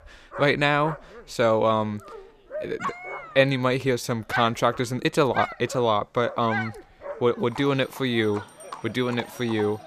right now. So, um... Th- th- and you might hear some contractors, and it's a lot, it's a lot, but um, we're, we're doing it for you. We're doing it for you.